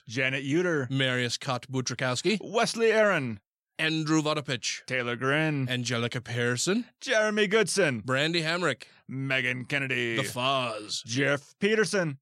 Janet Uter. Marius Kot Butrikowski. Wesley Aaron. Andrew Vodopich. Taylor Grin. Angelica Pearson. Jeremy Goodson. Brandy Hamrick. Megan Kennedy. The Fuzz. Jeff Peterson.